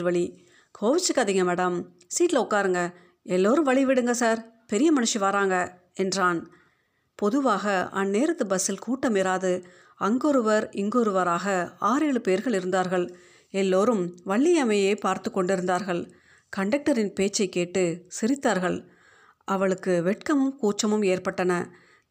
வழி கோவிச்சுக்காதீங்க மேடம் சீட்டில் உட்காருங்க எல்லோரும் வழிவிடுங்க சார் பெரிய மனுஷி வராங்க என்றான் பொதுவாக அந்நேரத்து பஸ்ஸில் கூட்டம் இராது அங்கொருவர் இங்கொருவராக ஆறேழு பேர்கள் இருந்தார்கள் எல்லோரும் வள்ளியம்மையே பார்த்து கொண்டிருந்தார்கள் கண்டக்டரின் பேச்சை கேட்டு சிரித்தார்கள் அவளுக்கு வெட்கமும் கூச்சமும் ஏற்பட்டன